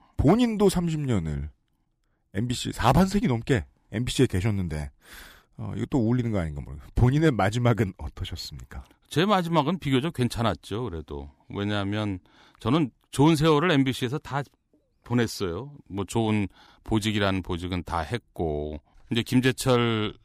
본인도 30년을 MBC, 4반 세기 넘게 MBC에 계셨는데 어, 이거 또 어울리는 거 아닌가 모르겠어요. 본인의 마지막은 어떠셨습니까? 제 마지막은 비교적 괜찮았죠. 그래도. 왜냐하면 저는 좋은 세월을 MBC에서 다 보냈어요. 뭐, 좋은 보직이라는 보직은 다 했고, 이제 김재철